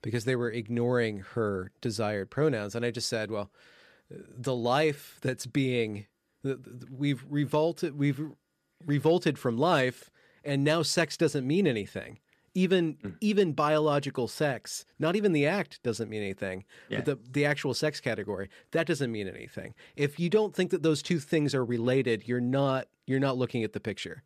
because they were ignoring her desired pronouns. And I just said, well, the life that's being, the, the, the, we've revolted, we've, revolted from life and now sex doesn't mean anything even mm. even biological sex not even the act doesn't mean anything yeah. but the, the actual sex category that doesn't mean anything if you don't think that those two things are related you're not you're not looking at the picture